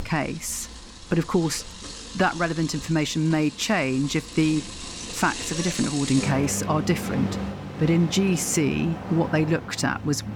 case. But of course, that relevant information may change if the facts of a different hoarding case are different. But in GC, what they looked at was